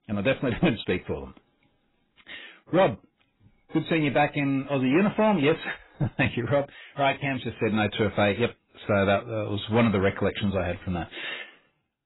and I definitely don't speak for them. Rob, good seeing you back in Aussie uniform. Yes, thank you, Rob. Right, Cam's just said no 2FA. Yep, so that, that was one of the recollections I had from that.